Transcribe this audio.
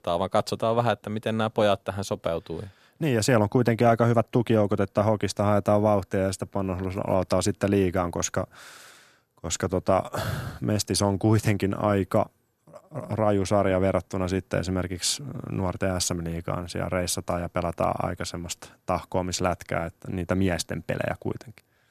vaan katsotaan vähän, että miten nämä pojat tähän sopeutuivat. Niin ja siellä on kuitenkin aika hyvät tukijoukot, että Hokista haetaan vauhtia ja sitä panosalataan sitten liikaan, koska, koska tota, Mestis on kuitenkin aika Rajusarja verrattuna sitten esimerkiksi nuorten SM-liigaan siellä reissataan ja pelataan aika semmoista tahkoamislätkää, että niitä miesten pelejä kuitenkin.